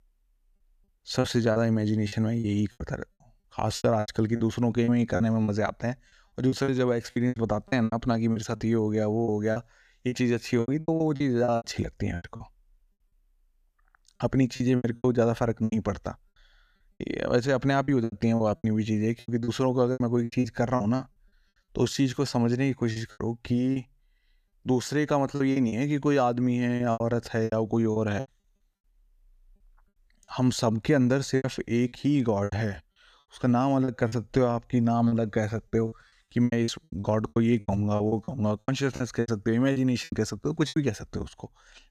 सबसे ज़्यादा इमेजिनेशन में यही करता रहता हूँ खासकर आजकल की दूसरों के में ही करने में मज़े आते हैं और दूसरे जब एक्सपीरियंस बताते हैं ना अपना कि मेरे साथ ये हो गया वो हो गया ये चीज़ अच्छी होगी तो वो चीज़ ज़्यादा अच्छी लगती है मेरे को अपनी चीज़ें मेरे को ज़्यादा फ़र्क नहीं पड़ता वैसे अपने आप ही हो जाती हैं वो अपनी हुई चीज़ें क्योंकि दूसरों को अगर मैं कोई चीज़ कर रहा हूँ ना तो उस चीज़ को समझने की कोशिश करो कि दूसरे का मतलब ये नहीं है कि कोई आदमी है या औरत है या कोई और है हम सब के अंदर सिर्फ एक ही गॉड है उसका नाम अलग कर सकते हो आपकी नाम अलग कह सकते हो कि मैं इस गॉड को ये कहूँगा वो कहूँगा कॉन्शियसनेस कह सकते हो इमेजिनेशन कह सकते हो कुछ भी कह सकते हो उसको